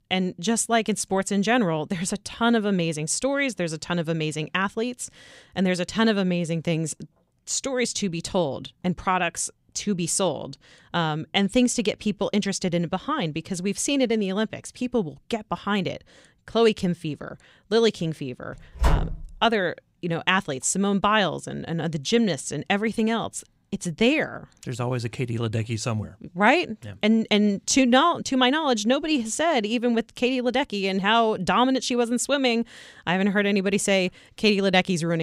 And just like in sports in general, there's a ton of amazing stories. There's a ton of amazing athletes. and there's a ton of amazing things, stories to be told and products to be sold. Um, and things to get people interested in behind because we've seen it in the Olympics. People will get behind it. Chloe Kim Fever, Lily King Fever, um, other you know athletes, Simone Biles and, and the gymnasts and everything else. It's there. There's always a Katie Ledecky somewhere. Right? Yeah. And and to not to my knowledge nobody has said even with Katie Ledecky and how dominant she was in swimming, I haven't heard anybody say Katie Ledecky's